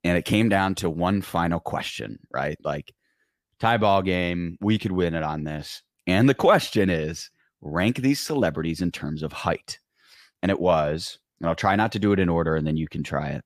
and it came down to one final question right like tie ball game we could win it on this and the question is rank these celebrities in terms of height and it was and i'll try not to do it in order and then you can try it